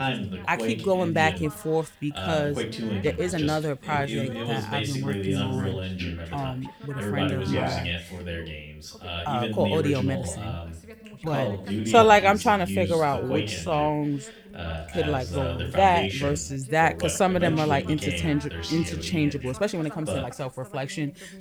i keep going back and forth because there is another project that i've been working on um, with a friend of mine uh, called audio medicine but so like i'm trying to figure out which songs could like go on that versus that because some of them are like interchangeable especially when it comes to like self-reflection those